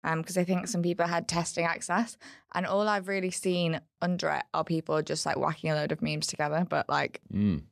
Um, because I think some people had testing access, and all I've really seen under it are people just like whacking a load of memes together, but like